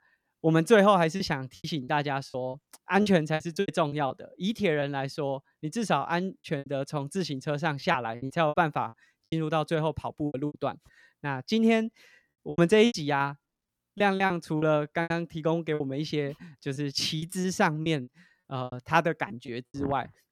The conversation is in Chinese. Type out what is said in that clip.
我们最后还是想提醒大家说，安全才是最重要的。以铁人来说，你至少安全的从自行车上下来，你才有办法进入到最后跑步的路段。那今天我们这一集呀、啊，亮亮除了刚刚提供给我们一些就是骑姿上面呃他的感觉之外